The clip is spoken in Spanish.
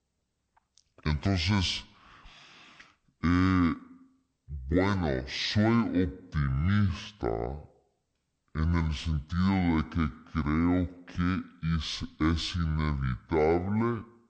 Entonces, eh, bueno, soy optimista en el sentido de que creo que es, es inevitable